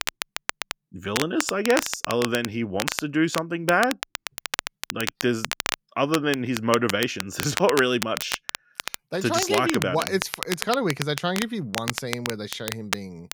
villainous, I guess, other than he wants to do something bad. Like, there's other than his motivations, there's not really much. They to try and give you one, it's it's kind of weird, because they try and give you one scene where they show him being,